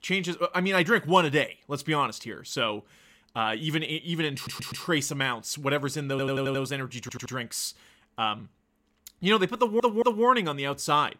changes. I mean, I drink one a day, let's be honest here. So uh, even, even in trace amounts, whatever's in those energy drinks, um, you know, they put the warning on the